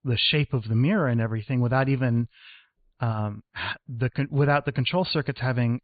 the shape of the mirror and everything without even um the con- without the control circuits having